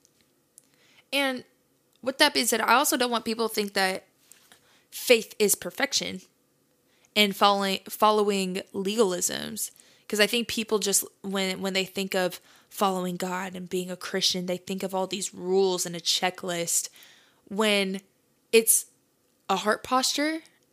And with that being said, I also don't want people to think that faith is perfection and following, following legalisms. Because I think people just, when, when they think of following God and being a Christian, they think of all these rules and a checklist. When it's a heart posture